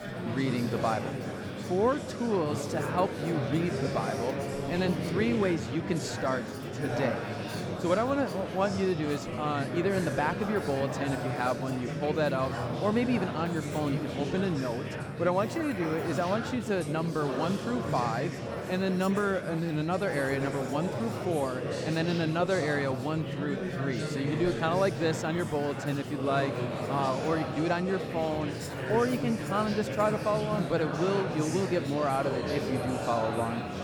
reading the Bible. Four tools to help you read the Bible, and then three ways you can start today. So, what I wanna, want you to do is uh, either in the back of your bulletin, if you have one, you pull that out, or maybe even on your phone, you can open a note. What I want you to do is I want you to number one through five, and then number and in another area, number one through four, and then in another area, one through three. So, you can do it kind of like this on your bulletin if you'd like, uh, or you can do it on your phone. Or you can kind of just try to follow along, but it will, you will get more out of it if you do follow along